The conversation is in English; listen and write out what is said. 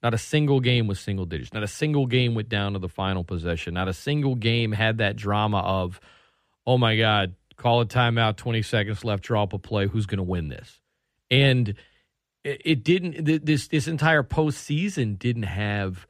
Not a single game was single digits. Not a single game went down to the final possession. Not a single game had that drama of, oh my God, call a timeout, 20 seconds left, drop a play, who's going to win this? And... It didn't this this entire postseason didn't have